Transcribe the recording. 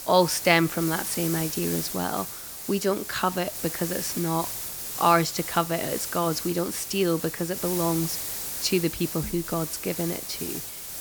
all stem from that same idea as well. We don't covet because it's not ours to covet, it's God's. We don't steal because it belongs to the people who God's given it to.